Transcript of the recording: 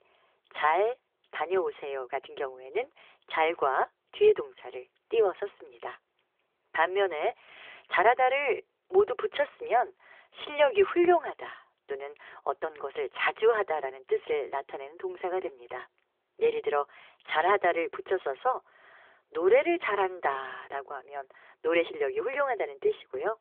잘 다녀오세요. 같은 경우에는 잘과 뒤에 동사를 띄워섰습니다. 반면에 잘하다를 모두 붙였으면 실력이 훌륭하다 또는 어떤 것을 자주 하다라는 뜻을 나타내는 동사가 됩니다 예를 들어 잘하다를 붙여서서 노래를 잘한다라고 하면 노래 실력이 훌륭하다는 뜻이고요